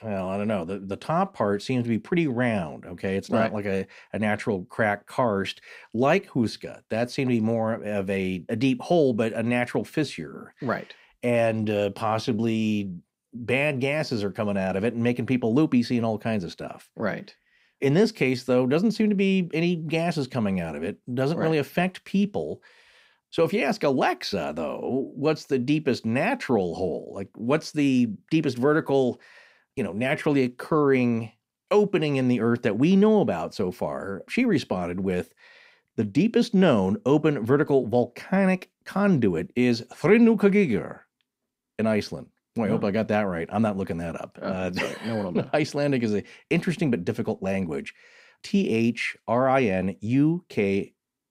well, I don't know, the the top part seems to be pretty round. Okay. It's not right. like a, a natural crack karst like Huska. That seemed to be more of a, a deep hole, but a natural fissure. Right. And uh, possibly... Bad gases are coming out of it and making people loopy, seeing all kinds of stuff. Right. In this case, though, doesn't seem to be any gases coming out of it, doesn't right. really affect people. So, if you ask Alexa, though, what's the deepest natural hole, like what's the deepest vertical, you know, naturally occurring opening in the earth that we know about so far, she responded with the deepest known open vertical volcanic conduit is Thrynnukagigur in Iceland. I hope no. I got that right. I'm not looking that up. Uh, okay, no one on Icelandic is an interesting but difficult language. T H R I N U K